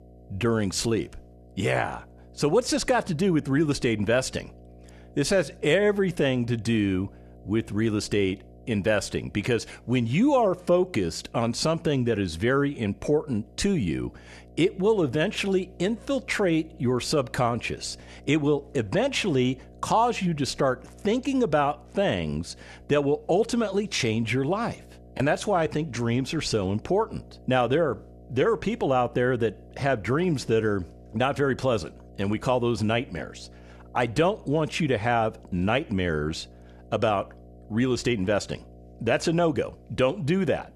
during sleep yeah so what's this got to do with real estate investing this has everything to do with real estate Investing, because when you are focused on something that is very important to you, it will eventually infiltrate your subconscious. It will eventually cause you to start thinking about things that will ultimately change your life. And that's why I think dreams are so important. Now there are, there are people out there that have dreams that are not very pleasant, and we call those nightmares. I don't want you to have nightmares about. Real estate investing. That's a no go. Don't do that.